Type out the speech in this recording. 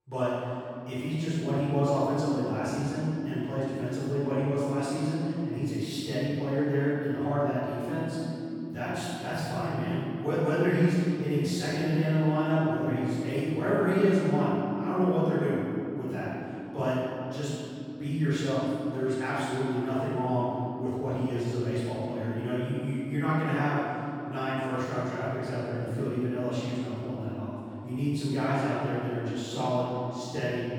But if he's just what he was offensively last season and plays defensively what he was last season, and he's a steady player there in the heart of that defense. That's that's fine, man. Whether he's hitting second again in the lineup, whether he's eighth, wherever he is in the lineup, I don't know what they're doing with that. But just be yourself. There's absolutely nothing wrong with what he is as a baseball player. You know, you you you're not going to have nine first round draft picks out there in the field. Even LSU's not pulling that off. You need some guys out there that are just solid, steady,